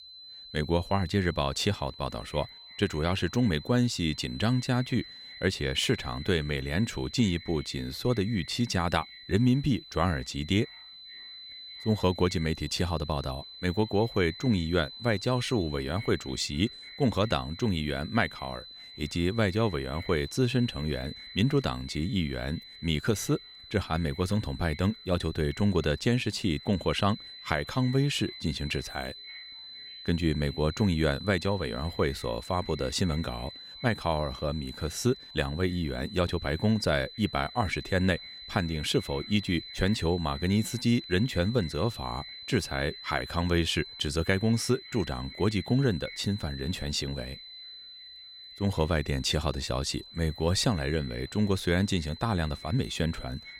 。美国《华尔街日报》七号的报道说，这主要是中美关系紧张加剧，而且市场对美联储进一步紧缩的预期加大，人民币转而急跌。综合国际媒体七号的报道，美国国会众议院外交事务委员会主席、共和党众议员麦考尔。以及外交委员会资深成员、民主党籍议员米克斯致函美国总统拜登，要求对中国的监视器供货商海康威视进行制裁。根据美国众议院外交委员会所发布的新闻稿，迈考尔和米克斯两位议员要求白宫在一百二十天内判定是否依据《全球马格尼斯基人权问责法》制裁海康威视，指责该公司助长国际公认的侵犯人权行为。综合外电七号的消息，美国向来认为，中国虽然进行大量的反美宣传